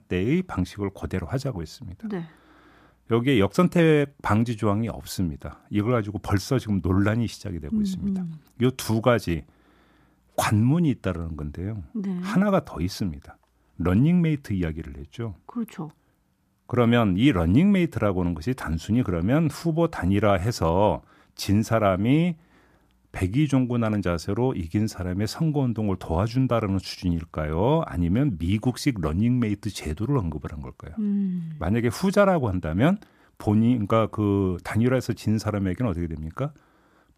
때의 방식을 그대로 하자고 했습니다. 네. 여기에 역선택 방지 조항이 없습니다. 이걸 가지고 벌써 지금 논란이 시작이 되고 음음. 있습니다. 이두 가지 관문이 있다는 건데요. 네. 하나가 더 있습니다. 런닝메이트 이야기를 했죠. 그렇죠. 그러면 이 러닝 메이트라고 하는 것이 단순히 그러면 후보 단일화해서 진 사람이 백이 종군하는 자세로 이긴 사람의 선거 운동을 도와준다는 수준일까요? 아니면 미국식 러닝 메이트 제도를 언급을 한 걸까요? 음. 만약에 후자라고 한다면 본인과 그러니까 그 단일화해서 진사람에게는 어떻게 됩니까?